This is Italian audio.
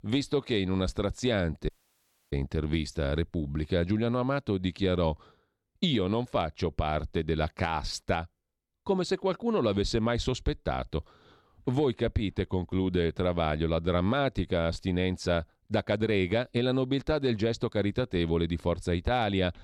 visto che in una straziante intervista a Repubblica Giuliano Amato dichiarò: "Io non faccio parte della casta". Come se qualcuno l'avesse mai sospettato. Voi capite, conclude Travaglio, la drammatica astinenza da Cadrega e la nobiltà del gesto caritatevole di Forza Italia.